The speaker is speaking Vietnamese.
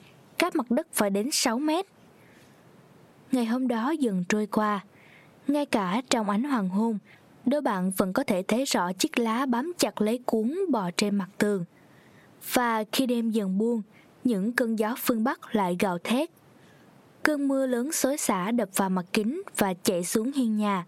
cách mặt đất phải đến 6 mét. Ngày hôm đó dần trôi qua, ngay cả trong ánh hoàng hôn, đôi bạn vẫn có thể thấy rõ chiếc lá bám chặt lấy cuốn bò trên mặt tường. Và khi đêm dần buông, những cơn gió phương Bắc lại gào thét. Cơn mưa lớn xối xả đập vào mặt kính và chạy xuống hiên nhà.